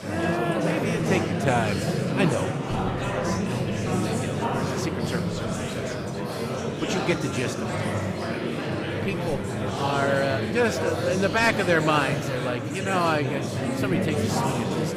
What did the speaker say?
Uh, maybe you take your time. I know. I know. This, no, no emails, please. The Secret Service are professionals. But you get the gist of it. People are uh, just uh, in the back of their minds. They're like, you know, I, I, if somebody takes a swing at this